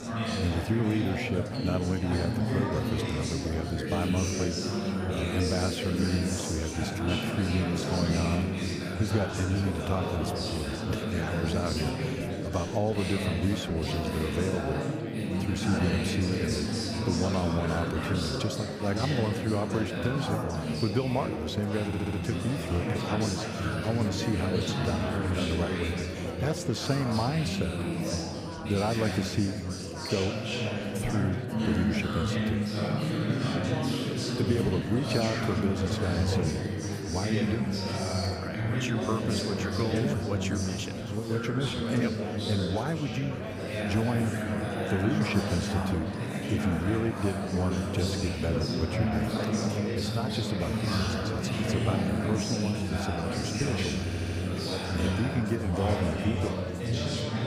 And with your leadership, not only do we have the prayer breakfast now, but we have these bi monthly uh, ambassador meetings. We have these Connect3 meetings going on. We've got, and you need to talk to this before the, the hour's out here about all the different resources that are available. Through CBMC and the one on one opportunities, just like like I'm going through Operation Tempest with Bill Martin, the same guy that took you through it, because I want to I want to see how it's done done the right way. But that's the same mindset that I'd like to see go through the Leadership Institute to be able to reach out to a business guy and say, "Why are you doing this? Right? What's your purpose? What's your goals? Yeah. What's your mission? What, what's your mission? And yep. and why would you join?" The leadership institute, if you really didn't want to just get better at what you're doing. Right. It's not just about the business. It's it's about your personal life and it's about your spiritual life. And if you can get involved in a group of